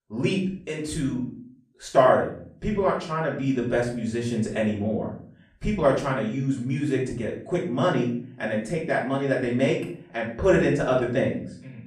leap into stardom people aren't trying to be the best musicians anymore People are trying to use music to get quick money, and then take that money that they make and put it into other things,